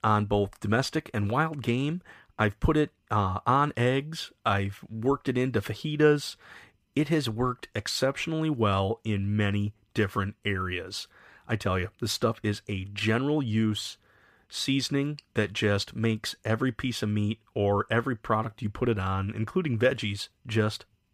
on both domestic and wild game. I've put it uh, on eggs. I've worked it into fajitas. It has worked exceptionally well in many different areas. I tell you, this stuff is a general use seasoning that just makes every piece of meat or every product you put it on including veggies just